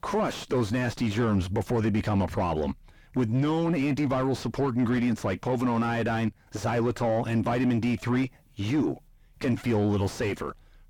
Crush those nasty germs before they become a problem. With known antiviral support ingredients like povidone-iodine, xylitol, and vitamin D3, you can feel a little safer.